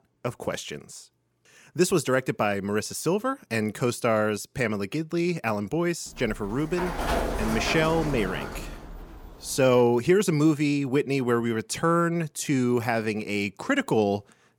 of questions this was directed by marissa silver and co-stars pamela gidley alan boyce jennifer rubin and michelle mayrink so here's a movie whitney where we return to having a critical